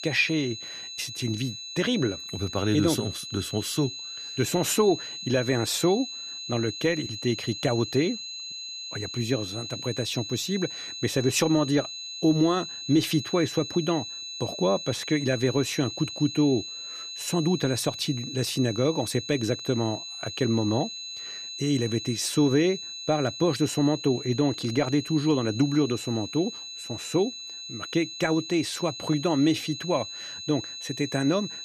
cacher. C'était une vie terrible. On peut parler de, donc, son, de son sceau. De son sceau. Il avait un sceau dans lequel il était écrit caoté. Il y a plusieurs interprétations possibles, mais ça veut sûrement dire au moins méfie-toi et sois prudent. Pourquoi Parce qu'il avait reçu un coup de couteau, sans doute à la sortie de la synagogue, on ne sait pas exactement à quel moment, et il avait été sauvé par la poche de son manteau. Et donc, il gardait toujours dans la doublure de son manteau son sceau marqué ⁇ cahoté sois prudent, méfie-toi ⁇ Donc, c'était un homme